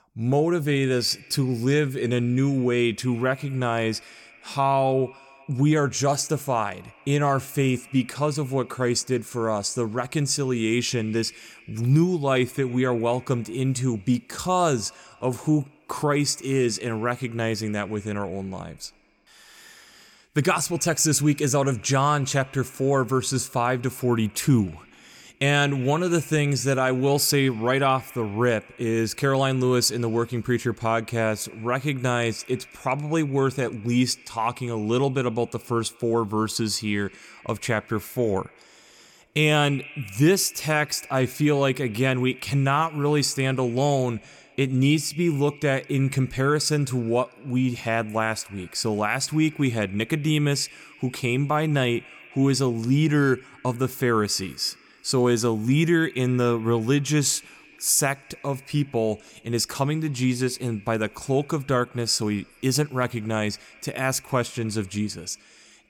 motivate us to live in a new way, to recognize how we are justified in our faith because of what Christ did for us, the reconciliation, this new life that we are welcomed into because of who Christ is in recognizing that within our own lives. The gospel text this week is out of John chapter 4, verses 5 to 42. And one of the things that I will say right off the rip is Caroline Lewis in the Working Preacher podcast recognized it's probably worth at least talking a little bit about the first four verses here of chapter 4. And this text, I feel like again, we cannot really stand alone. It needs to be looked at in comparison to what we had last week. So last week we had Nicodemus who came by night, who is a leader of the Pharisees. So is a leader in the religious sect of people and is coming to Jesus in by the cloak of darkness so he isn't recognized to ask questions of Jesus.